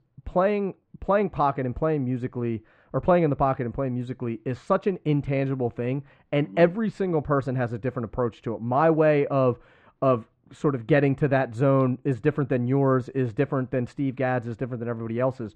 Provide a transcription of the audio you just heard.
playing playing pocket and playing musically, or playing in the pocket and playing musically, is such an intangible thing, and every single person has a different approach to it. My way of of sort of getting to that zone is different than yours, is different than Steve Gads, is different than everybody else's.